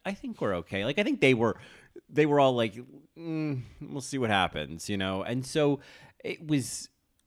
I think we're okay. Like, I think they were, they were all like, mm, "We'll see what happens," you know. And so, it was.